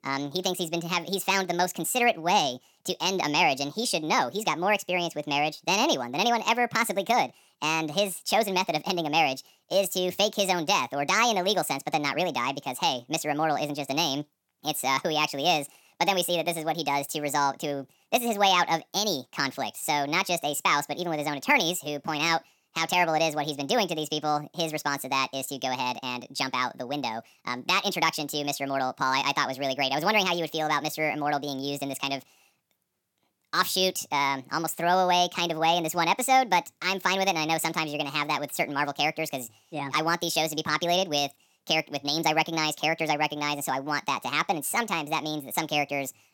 Um, he thinks he's been to have he's found the most considerate way to end a marriage. and he should know he's got more experience with marriage than anyone than anyone ever possibly could. And his chosen method of ending a marriage, is to fake his own death or die in the legal sense but then not really die because hey mr immortal isn't just a name it's uh, who he actually is but then we see that this is what he does to resolve to this is his way out of any conflict so not just a spouse but even with his own attorneys who point out how terrible it is what he's been doing to these people his response to that is to go ahead and jump out the window um, that introduction to Mister Immortal, Paul, I, I thought was really great. I was wondering how you would feel about Mister Immortal being used in this kind of offshoot, um, almost throwaway kind of way in this one episode, but I'm fine with it. And I know sometimes you're going to have that with certain Marvel characters because yeah. I want these shows to be populated with character with names I recognize, characters I recognize, and so I want that to happen. And sometimes that means that some characters.